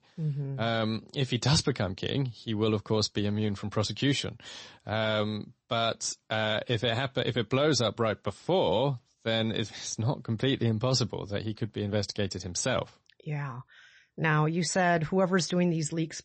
Um, if he does become king, he will, of course, be immune from prosecution. Um but uh, if it happen if it blows up right before, then it's not completely impossible that he could be investigated himself. Yeah. Now you said whoever's doing these leaks